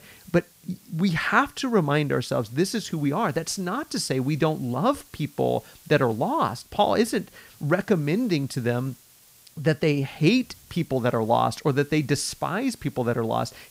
but we have to remind ourselves this is who we are that's not to say we don't love people that are lost paul isn't recommending to them that they hate people that are lost or that they despise people that are lost.